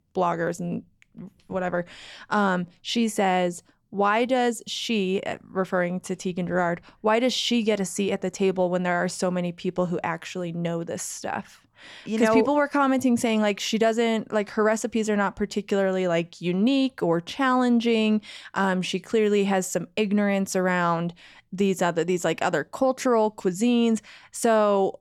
bloggers and whatever um, she says why does she referring to tegan gerard why does she get a seat at the table when there are so many people who actually know this stuff because people were commenting saying like she doesn't like her recipes are not particularly like unique or challenging um, she clearly has some ignorance around these other these like other cultural cuisines so